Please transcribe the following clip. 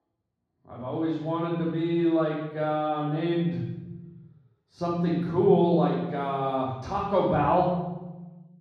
i've always wanted to be like uh, named something cool like uh, taco bell